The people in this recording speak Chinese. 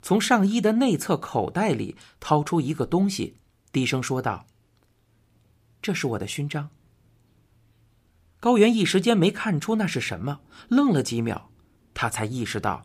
从上衣的内侧口袋里掏出一个东西，低声说道：“这是我的勋章。”高原一时间没看出那是什么，愣了几秒，他才意识到